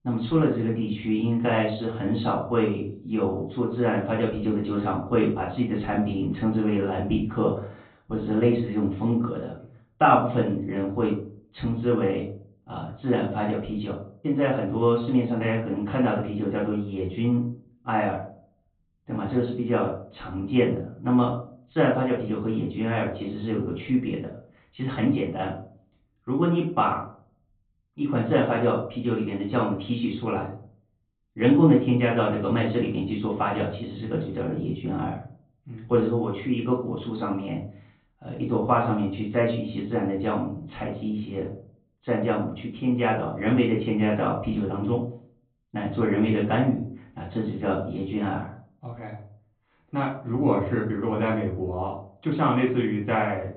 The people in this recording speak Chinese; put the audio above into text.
。那么除了这个地区，应该是很少会有做自然发酵啤酒的酒厂会把自己的产品称之为蓝比克，或者是类似这种风格的。嗯、大部分人会称之为啊、呃，自然发酵啤酒。现在很多市面上大家可能看到的啤酒叫做野菌艾尔，对吗？这个是比较常见的。那么自然发酵啤酒和野菌艾尔其实是有一个区别的。其实很简单，如果你把一款自然发酵啤酒里边的酵母提取出来，人工的添加到这个麦汁里边去做发酵，其实这个就叫做野菌艾尔。嗯，或者说我去一个果树上面，呃，一朵花上面去摘取一些自然的酵母，采集一些。自然酵母去添加到人为的添加到啤酒当中，那做人为的干预，那这就叫野菌爱尔。OK，那如果是比如说我在美国，就像类似于在